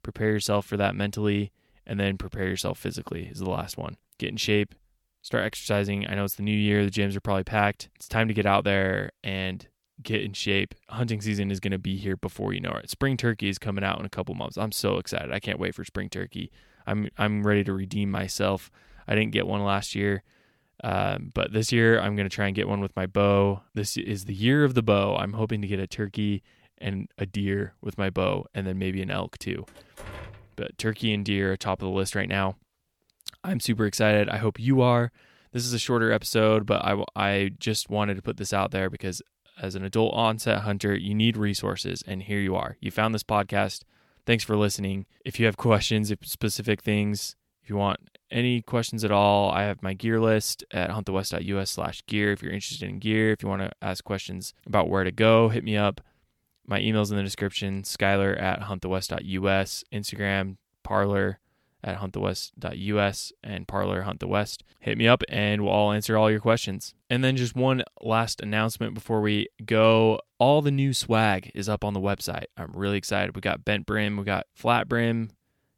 Prepare yourself for that mentally. And then prepare yourself physically is the last one. Get in shape, start exercising. I know it's the new year; the gyms are probably packed. It's time to get out there and get in shape. Hunting season is going to be here before you know it. Spring turkey is coming out in a couple months. I'm so excited! I can't wait for spring turkey. I'm I'm ready to redeem myself. I didn't get one last year, uh, but this year I'm going to try and get one with my bow. This is the year of the bow. I'm hoping to get a turkey and a deer with my bow, and then maybe an elk too. But turkey and deer are top of the list right now. I'm super excited. I hope you are. This is a shorter episode, but I, I just wanted to put this out there because as an adult onset hunter, you need resources. And here you are. You found this podcast. Thanks for listening. If you have questions, if specific things, if you want any questions at all, I have my gear list at huntthewest.us/slash gear. If you're interested in gear, if you want to ask questions about where to go, hit me up. My email's in the description, Skyler at HuntTheWest.us. Instagram, Parlor at HuntTheWest.us and Parlor HuntTheWest. Hit me up and we'll all answer all your questions. And then just one last announcement before we go: all the new swag is up on the website. I'm really excited. We got bent brim. We got flat brim